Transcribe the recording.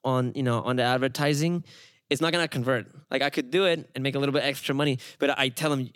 on you know on the advertising it's not going to convert like i could do it and make a little bit extra money but i tell them